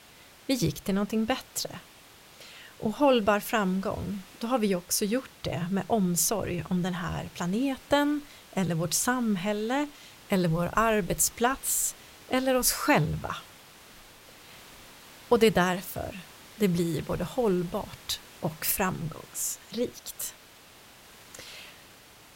Vi gick till någonting bättre. Och hållbar framgång, då har vi också gjort det med omsorg om den här planeten eller vårt samhälle eller vår arbetsplats eller oss själva. Och det är därför det blir både hållbart och framgångsrikt.